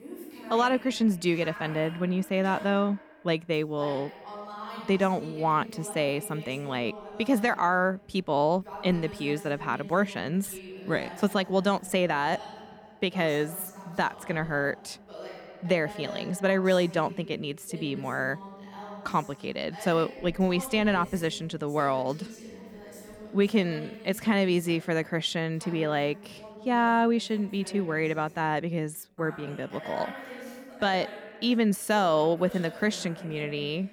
A lot of Christians do get offended when you say that, though. Like they will, they don't want to say something like. Because there are people in the pews that have had abortions. Right. So it's like, well, don't say that because that's going to hurt their feelings. But I really don't think it needs to be more complicated. So, it, like, when we stand in opposition to the world, we can, it's kind of easy for the Christian to be like, yeah, we shouldn't be too worried about that because we're being biblical. But even so, within the Christian community,